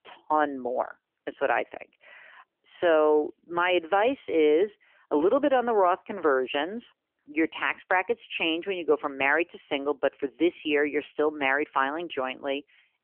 ton more. That's what I think. So my advice is a little bit on the Roth conversions your tax brackets change when you go from married to single, but for this year, you're still married, filing jointly,